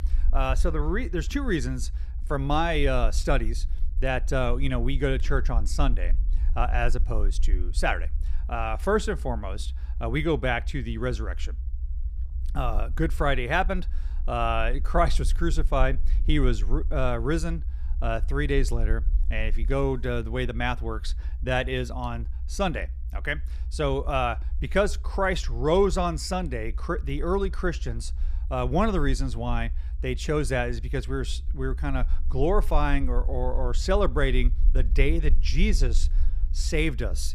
Uh, so the re- there's two reasons from my uh, studies that, uh, you know, we go to church on Sunday uh, as opposed to Saturday. Uh, first and foremost, uh, we go back to the Resurrection. Uh, Good Friday happened uh, Christ was crucified he was uh, risen uh, three days later and if you go to the way the math works that is on Sunday okay so uh, because Christ rose on Sunday the early Christians uh, one of the reasons why they chose that is because we' were, we were kind of glorifying or, or, or celebrating the day that Jesus, saved us